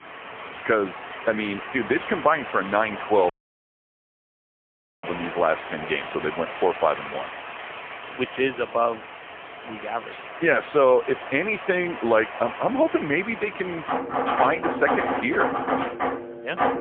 I mean, dude, they've combined for a 9-12 in these last ten games, where they went four five and one, which is above league average. Yeah, so if anything, like I'm, I'm hoping maybe they can find a second gear